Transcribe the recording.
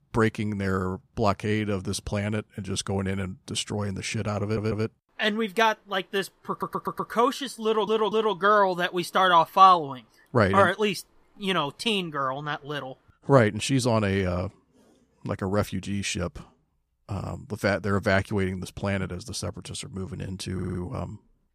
breaking their blockade of this planet and just going in and destroying the shit out of it and we've got like this precocious little girl that we start off following right or and- at least you know teen girl not little right and she's on a uh, like a refugee ship um, the fact they're evacuating this planet as the separatists are moving in to um,